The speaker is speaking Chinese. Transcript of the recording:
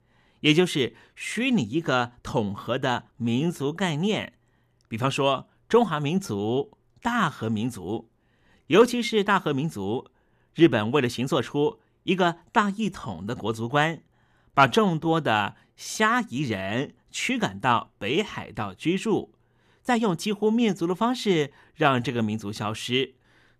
，也就是虚拟一个统合的民族概念。比方说中华民族大和民族，尤其是大和民族，日本为了行做出一个大一统的国族观，把众多的虾夷人驱赶到北海道居住。再用几乎灭族的方式让这个民族消失